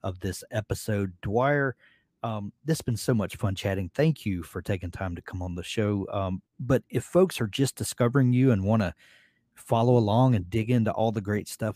of this episode dwyer um, this has been so much fun chatting thank you for taking time to come on the show um, but if folks are just discovering you and want to follow along and dig into all the great stuff